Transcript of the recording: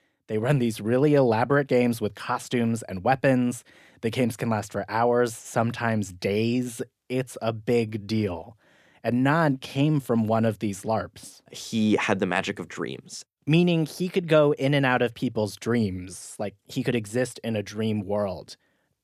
They run these really elaborate games with costumes and weapons. The games can last for hours, sometimes days. It's a big deal. And Nod came from one of these LARPs. He had the magic of dreams, meaning he could go in and out of people's dreams, like he could exist in a dream world.